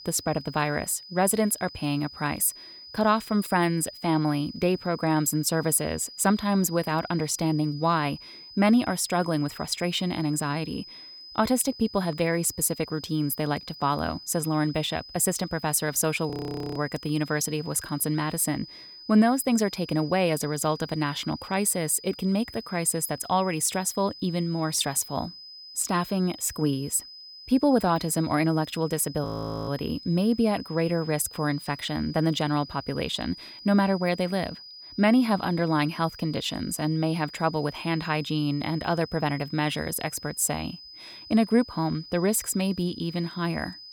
the spread of the virus, residents are paying a price. Cut off from friends, family, day programs, and services, sometimes without understanding why, many are struggling with frustration and anxiety. Autistic people have very specific routines they like to follow, says Lauren Bishop, assistant professor of social work at the University of Wisconsin Madison. When those things are taken away as a result of a national crisis, it can make the crisis that's already stressful even more stressful. Staffing squeeze. People with autism or intellectual disability may be at greater risk for infection than the general population, no matter where they live. Many have underlying health conditions and may have trouble with hand hygiene and other preventative measures, experts say. In a group home, the risks may be even higher.